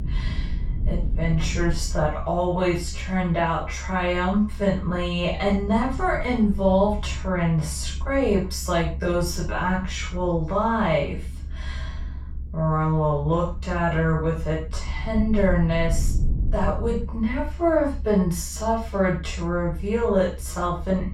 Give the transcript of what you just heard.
adventures that always turned out triumphantly and never involved her in scrapes like those of actual life. Marilla looked at her with a tenderness that would never have been suffered to reveal itself in